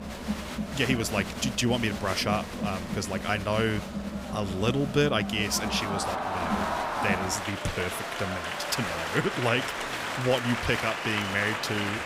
yeah, he was like, "Do, do you want me to brush up?" Um, because like I know a little bit i guess and she was like no that is the perfect amount to know like yeah, what yeah. you pick up being married to